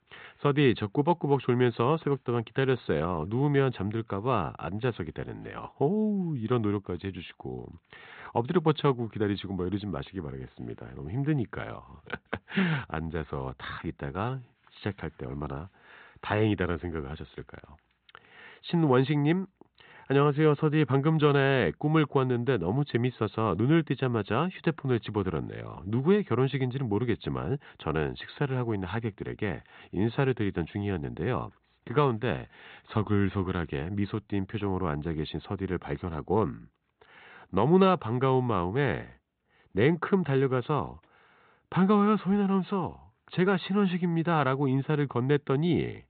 서디 저 꾸벅꾸벅 졸면서 새벽 동안 기다렸어요. 누우면 잠들까 봐 앉아서 기다렸네요. 오 이런 노력까지 해주시고 엎드려 버텨고 기다리시고 뭐 이러지 마시기 바라겠습니다. 너무 힘드니까요. 앉아서 딱 있다가 시작할 때 얼마나... 다행이다라는 생각을 하셨을까요? 신원식님, 안녕하세요. 서디 방금 전에 꿈을 꾸었는데 너무 재밌어서 눈을 뜨자마자 휴대폰을 집어들었네요. 누구의 결혼식인지는 모르겠지만 저는 식사를 하고 있는 하객들에게 인사를 드리던 중이었는데요. 그 가운데 서글서글하게 미소 띈 표정으로 앉아계신 서디를 발견하곤 너무나 반가운 마음에 냉큼 달려가서 반가워요, 서인 하나서 제가 신혼식입니다 라고 인사를 건넸더니